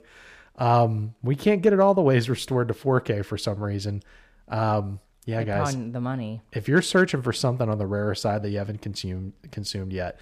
um we can't get it all the ways restored to 4K for some reason. Um yeah, They're guys. the money. If you're searching for something on the rarer side that you haven't consumed, consumed yet,